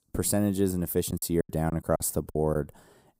percentages and efficiency are down across the board